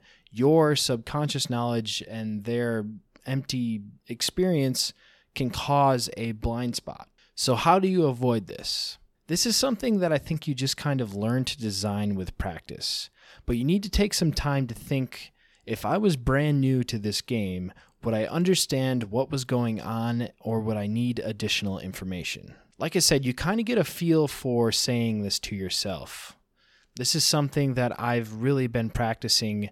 your subconscious knowledge and their empty experience can cause a blind spot. So, how do you avoid this? This is something that I think you just kind of learn to design with practice, but you need to take some time to think. If I was brand new to this game, would I understand what was going on or would I need additional information? Like I said, you kind of get a feel for saying this to yourself. This is something that I've really been practicing